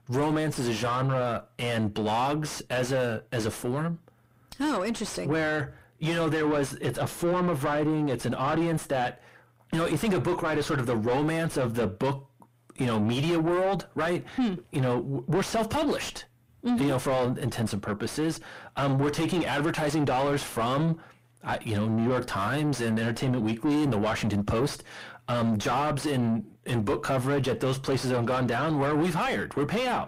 romance as a genre and blogs as a as a form oh interesting where you know there was it's a form of writing it's an audience that you know you think of book writer as sort of the romance of the book you know media world right hmm. you know we're self-published mm-hmm. you know for all intents and purposes um, we're taking advertising dollars from uh, you know new york times and entertainment weekly and the washington post um, jobs in in book coverage, at those places that have gone down, where we've hired, we're